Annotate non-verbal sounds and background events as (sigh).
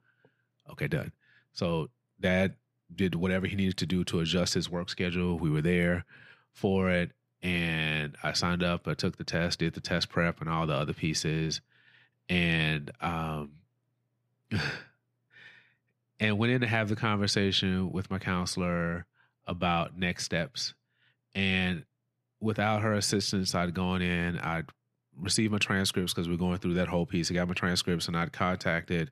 Okay, done. So, dad did whatever he needed to do to adjust his work schedule. We were there for it and I signed up, I took the test, did the test prep and all the other pieces and, um, (laughs) and went in to have the conversation with my counselor about next steps. And without her assistance, I'd gone in, I'd received my transcripts cause we we're going through that whole piece. I got my transcripts and I'd contacted,